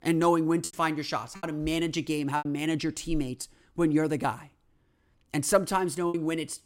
and knowing when to find your shots, how to manage a game, how to manage your teammates when you're the guy. And sometimes knowing when it's